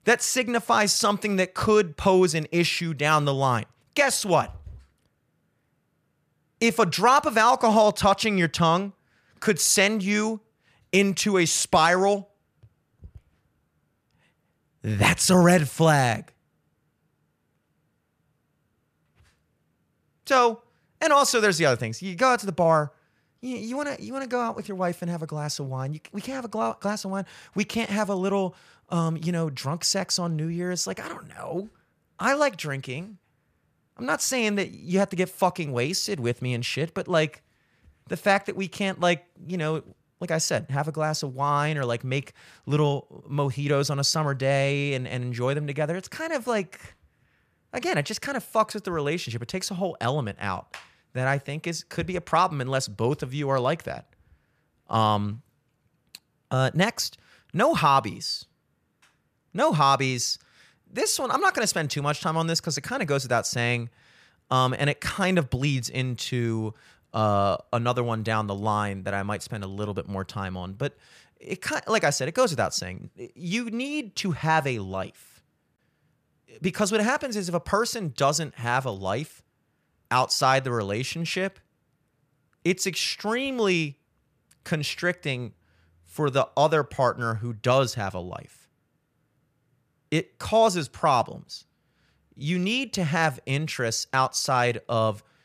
that signifies something that could pose an issue down the line. Guess what? If a drop of alcohol touching your tongue could send you into a spiral, that's a red flag. So, and also there's the other things. You go out to the bar. You, you, wanna, you wanna go out with your wife and have a glass of wine? You, we can't have a gla- glass of wine. We can't have a little, um, you know, drunk sex on New Year's. Like, I don't know. I like drinking. I'm not saying that you have to get fucking wasted with me and shit, but like the fact that we can't, like, you know, like I said, have a glass of wine or like make little mojitos on a summer day and, and enjoy them together, it's kind of like, again, it just kind of fucks with the relationship. It takes a whole element out. That I think is could be a problem unless both of you are like that. Um, uh, next, no hobbies. No hobbies. This one I'm not going to spend too much time on this because it kind of goes without saying, um, and it kind of bleeds into uh, another one down the line that I might spend a little bit more time on. But it kind, like I said, it goes without saying. You need to have a life because what happens is if a person doesn't have a life. Outside the relationship, it's extremely constricting for the other partner who does have a life. It causes problems. You need to have interests outside of